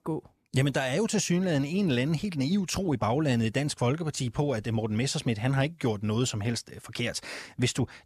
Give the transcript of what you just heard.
gå. Jamen, der er jo til synligheden en eller anden helt naiv tro i baglandet i Dansk Folkeparti på, at Morten Messersmith, han har ikke gjort noget som helst forkert. Hvis du